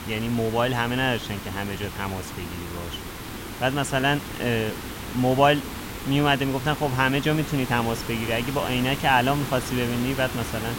یعنی موبایل همه نداشتن که همه جا تماس بگیری باش بعد مثلا موبایل می اومده میگفتن خب همه جا میتونی تماس بگیری اگه با آینه که الان میخواستی ببینی بعد مثلا